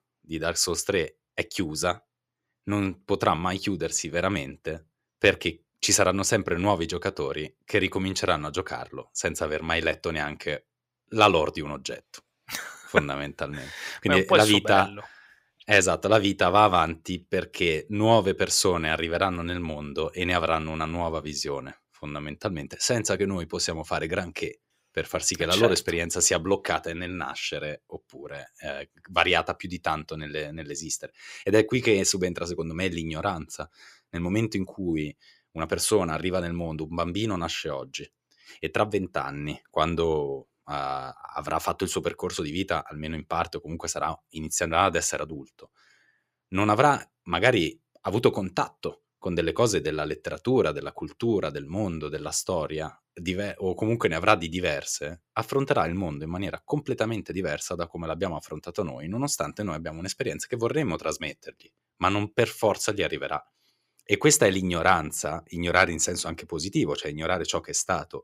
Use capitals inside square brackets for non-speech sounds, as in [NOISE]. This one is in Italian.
di Dark Souls 3 è chiusa, non potrà mai chiudersi veramente, perché ci saranno sempre nuovi giocatori che ricominceranno a giocarlo, senza aver mai letto neanche la lore di un oggetto, fondamentalmente. Quindi [RIDE] la vita... Bello. Esatto, la vita va avanti perché nuove persone arriveranno nel mondo e ne avranno una nuova visione, fondamentalmente, senza che noi possiamo fare granché per far sì che certo. la loro esperienza sia bloccata nel nascere oppure eh, variata più di tanto nelle, nell'esistere. Ed è qui che subentra, secondo me, l'ignoranza. Nel momento in cui una persona arriva nel mondo, un bambino nasce oggi e tra vent'anni, quando... Uh, avrà fatto il suo percorso di vita almeno in parte, o comunque sarà iniziando ad essere adulto. Non avrà, magari, avuto contatto con delle cose della letteratura, della cultura, del mondo, della storia, dive- o comunque ne avrà di diverse, affronterà il mondo in maniera completamente diversa da come l'abbiamo affrontato noi nonostante noi abbiamo un'esperienza che vorremmo trasmettergli, ma non per forza gli arriverà. E questa è l'ignoranza, ignorare in senso anche positivo, cioè ignorare ciò che è stato